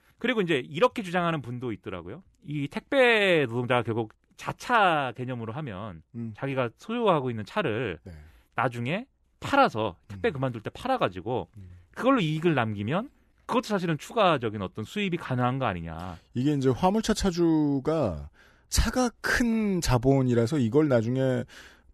그리고 이제 이렇게 주장하는 분도 있더라고요. 이 택배 노동자가 결국 자차 개념으로 하면 음. 자기가 소유하고 있는 차를 네. 나중에 팔아서 택배 음. 그만둘 때 팔아가지고 음. 그걸로 이익을 남기면 그것도 사실은 추가적인 어떤 수입이 가능한 거 아니냐. 이게 이제 화물차 차주가 차가 큰 자본이라서 이걸 나중에